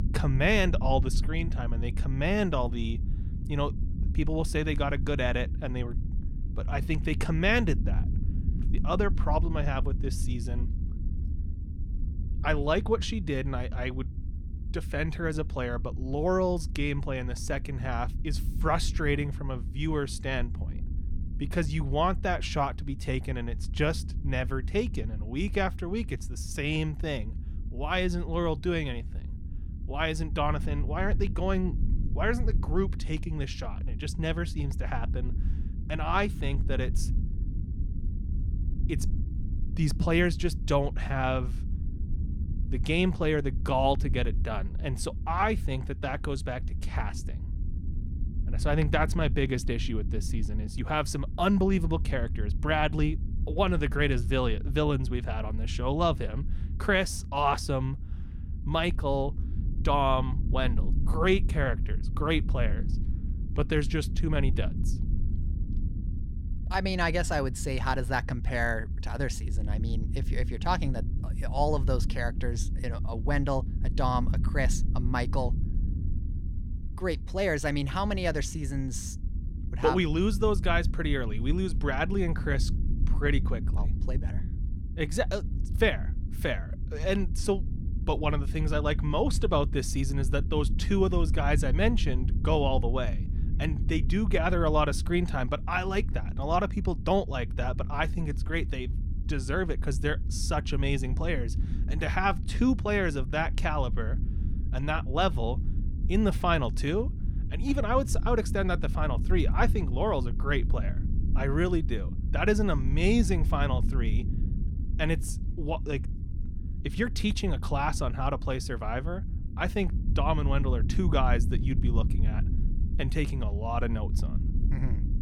command all the screen time and they command all the you know people will say they got a good edit and they were but i think they commanded that the other problem i have with this season i like what she did and i i would Defend her as a player, but Laurel's gameplay in the second half is frustrating from a viewer standpoint. Because you want that shot to be taken and it's just never taken. And week after week it's the same thing. Why isn't Laurel doing anything? Why isn't Donathan why aren't they going why isn't the group taking the shot? And it just never seems to happen. And I think that it's it's these players just don't have the game player the gall to get it done. And so I think that that goes back to casting. And so I think that's my biggest issue with this season is you have some unbelievable characters, Bradley, one of the greatest villi- villains we've had on this show, love him. Chris, awesome. Michael, Dom, Wendell. Great characters, great players. But there's just too many duds i mean i guess i would say how does that compare to other season i mean if you're, if you're talking that all of those characters you know a wendell a dom a chris a michael great players i mean how many other seasons would happen? but we lose those guys pretty early we lose bradley and chris pretty quickly I'll play better Exa- uh, fair fair and so but one of the things i like most about this season is that those two of those guys i mentioned go all the way and they do gather a lot of screen time but i like that and a lot of people don't like that but i think it's great they deserve it because they're such amazing players and to have two players of that caliber and that level in the final two and even i would i would extend that to final three i think laurel's a great player i really do that is an amazing final three and it's what like if you're teaching a class on how to play survivor i think dom and wendell are two guys that you'd be looking at and taking a lot of notes on mm-hmm.